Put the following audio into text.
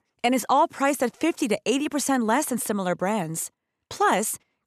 And is all priced at 50 to 80% less than similar brands. Plus,